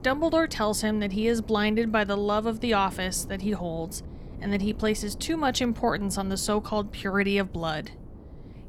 Dumbledore tells him that he is blinded by the love of the office that he holds, and that he places too much importance on the so called purity of blood.